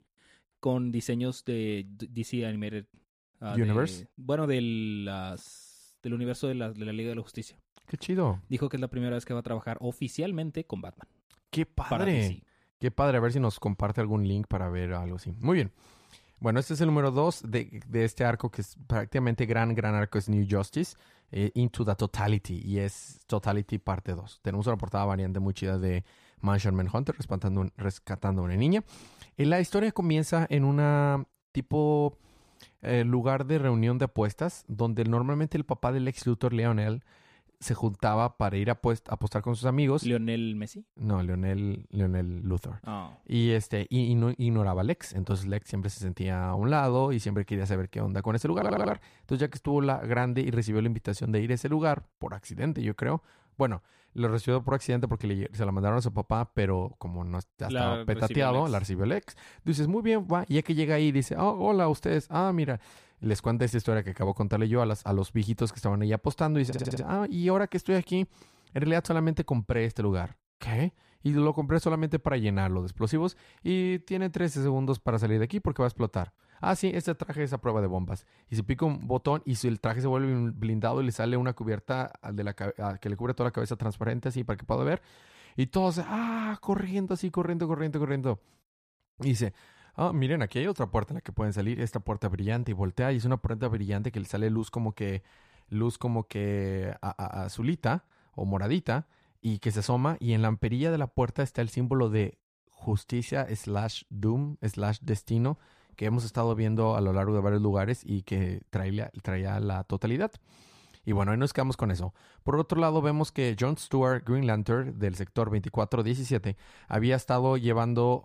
con diseños de DC Animated Ah, Universe. De, bueno, de las, del universo de la, de la Liga de la Justicia. Qué chido. Dijo que es la primera vez que va a trabajar oficialmente con Batman. Qué padre. Qué padre. A ver si nos comparte algún link para ver algo así. Muy bien. Bueno, este es el número 2 de, de este arco que es prácticamente gran, gran arco. Es New Justice. Eh, Into the Totality. Y es Totality parte 2. Tenemos una portada variante muy chida de Mansion Manhunter rescatando a una niña. Eh, la historia comienza en una tipo... Eh, lugar de reunión de apuestas, donde normalmente el papá de Lex Luthor Lionel se juntaba para ir a post- apostar con sus amigos. ¿Leonel Messi. No, Lionel Luthor. Oh. Y este, y, y no ignoraba a Lex. Entonces Lex siempre se sentía a un lado y siempre quería saber qué onda con ese lugar. Entonces, ya que estuvo la grande y recibió la invitación de ir a ese lugar por accidente, yo creo. Bueno, lo recibió por accidente porque se la mandaron a su papá, pero como no está, estaba petateado, recibió la recibió el ex. Dices, muy bien, va. Y ya que llega ahí y dice, oh, hola ustedes. Ah, mira, les cuento esta historia que acabo de contarle yo a los, a los viejitos que estaban ahí apostando. Y dice, ah, y ahora que estoy aquí, en realidad solamente compré este lugar. ¿Qué? Y lo compré solamente para llenarlo de explosivos. Y tiene 13 segundos para salir de aquí porque va a explotar. Ah, sí, este traje es a prueba de bombas. Y se pica un botón y el traje se vuelve blindado y le sale una cubierta de la, que le cubre toda la cabeza transparente, así para que pueda ver. Y todos, ah, corriendo así, corriendo, corriendo, corriendo. Y dice, ah, oh, miren, aquí hay otra puerta en la que pueden salir, esta puerta brillante. Y voltea y es una puerta brillante que le sale luz como que, luz como que azulita o moradita y que se asoma. Y en la amperilla de la puerta está el símbolo de justicia slash doom slash destino que hemos estado viendo a lo largo de varios lugares y que traía traía la totalidad y bueno ahí nos quedamos con eso por otro lado vemos que John Stewart Green Lantern del sector 2417 había estado llevando